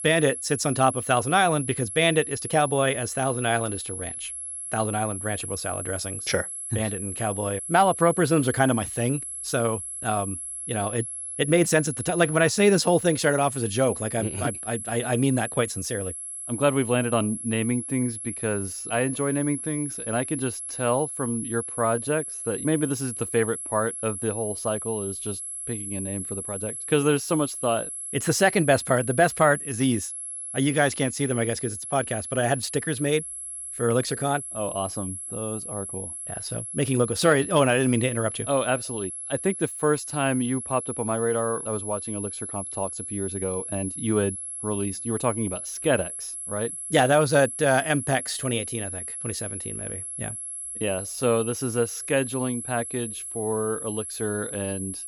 Bandit sits on top of Thousand Island because Bandit is to cowboy as Thousand Island is to Ranch. Thousand Island ranchable salad dressings, sure. Bandit and cowboy malapropisms are kind of my thing. So um, you know it. It made sense at the time like when I say this whole thing started off as a joke like I'm, I, I I mean that quite sincerely I'm glad we've landed on naming things because I enjoy naming things and I can just tell from your projects that maybe this is the favorite part of the whole cycle is just picking a name for the project because there's so much thought It's the second best part the best part is these you guys can't see them I guess because it's a podcast but I had stickers made. For ElixirCon. Oh, awesome. Those are cool. Yeah. So making logos. Sorry. Oh, and no, I didn't mean to interrupt you. Oh, absolutely. I think the first time you popped up on my radar, I was watching ElixirConf talks a few years ago, and you had released, you were talking about SkedX, right? Yeah. That was at uh, MPEX 2018, I think, 2017, maybe. Yeah. Yeah. So this is a scheduling package for Elixir, and